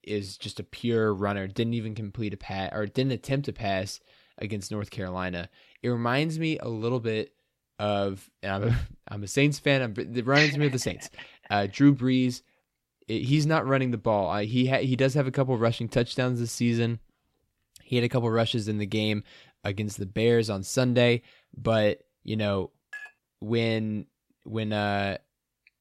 is just a pure runner, didn't even complete a pass or didn't attempt to pass. Against North Carolina, it reminds me a little bit of. And I'm, a, I'm a Saints fan. I'm, it reminds me of the Saints. Uh, Drew Brees, it, he's not running the ball. Uh, he ha, he does have a couple of rushing touchdowns this season. He had a couple of rushes in the game against the Bears on Sunday, but you know when when uh